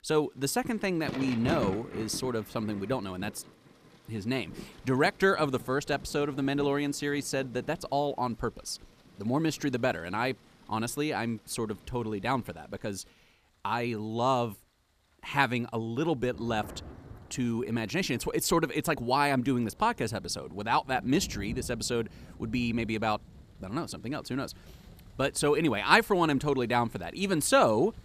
So, the second thing that we know is sort of something we don't know, and that's his name. Director of the first episode of the Mandalorian series said that that's all on purpose. The more mystery, the better. And I honestly, I'm sort of totally down for that because I love having a little bit left to imagination it's, it's sort of it's like why i'm doing this podcast episode without that mystery this episode would be maybe about i don't know something else who knows but so anyway i for one am totally down for that even so